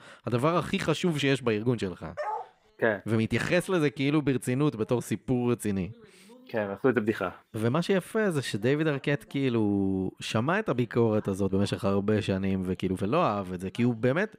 הדבר הכי חשוב שיש בארגון שלך. כן. ומתייחס לזה כאילו ברצינות בתור סיפור רציני. כן, עשו את זה בדיחה. ומה שיפה זה שדייוויד ארקט כאילו שמע את הביקורת הזאת במשך הרבה שנים וכאילו, ולא אהב את זה, כי הוא באמת,